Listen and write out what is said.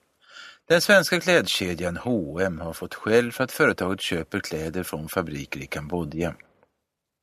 Den svenska klädkedjan H&M har fått skäll för att företaget köper kläder från fabriker i Kambodja.